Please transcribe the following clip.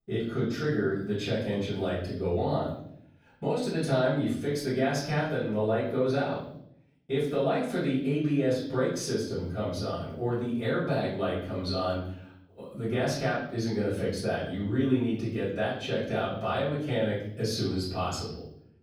it could trigger the check engine light to go on. Most of the time, you fix the gas cap and the light goes out. If the light for the ABS brake system comes on or the airbag light comes on, the gas cap isn't going to fix that. You really need to get that checked out by a mechanic as soon as possible.